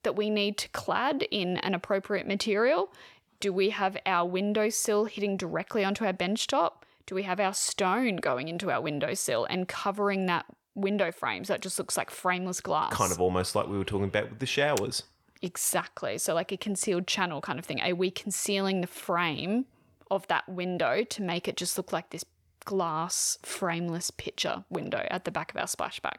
that we need to clad in an appropriate material? Do we have our windowsill hitting directly onto our bench top? Do we have our stone going into our windowsill and covering that window frame? So, it just looks like frameless glass. Kind of almost like we were talking about with the showers. Exactly. So, like a concealed channel kind of thing. Are we concealing the frame of that window to make it just look like this? glass frameless picture window at the back of our